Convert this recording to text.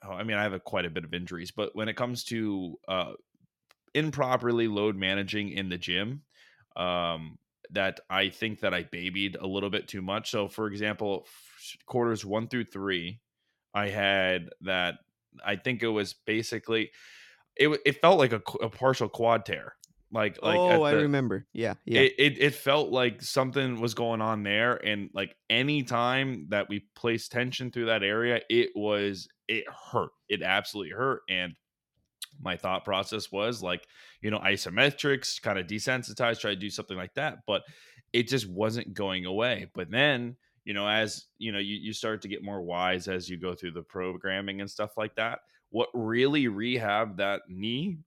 oh, i mean i have a quite a bit of injuries but when it comes to uh improperly load managing in the gym um, that I think that I babied a little bit too much. So, for example, f- quarters one through three, I had that I think it was basically it. W- it felt like a, a partial quad tear. Like, like oh, I the, remember. Yeah, yeah. It, it it felt like something was going on there, and like any time that we placed tension through that area, it was it hurt. It absolutely hurt, and my thought process was like, you know, isometrics kind of desensitized, try to do something like that, but it just wasn't going away. But then, you know, as you know, you, you start to get more wise as you go through the programming and stuff like that. What really rehab that knee